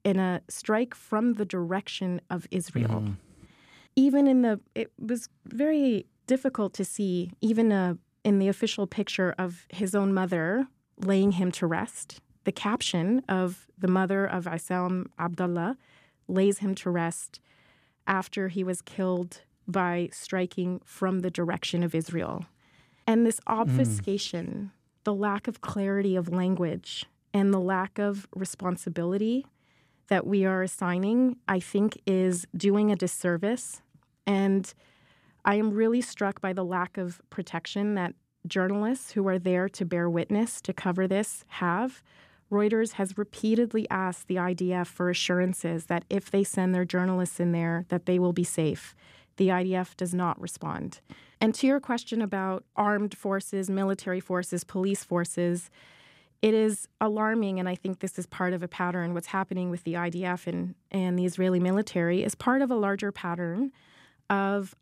in a strike from the direction of Israel. Mm. Even in the it was very difficult to see even a, in the official picture of his own mother laying him to rest, the caption of the mother of Islam Abdullah lays him to rest after he was killed by striking from the direction of Israel. And this obfuscation, mm. the lack of clarity of language and the lack of responsibility that we are assigning I think is doing a disservice and I am really struck by the lack of protection that journalists who are there to bear witness to cover this have Reuters has repeatedly asked the IDF for assurances that if they send their journalists in there that they will be safe the IDF does not respond and to your question about armed forces military forces police forces it is alarming, and I think this is part of a pattern. What's happening with the IDF and, and the Israeli military is part of a larger pattern of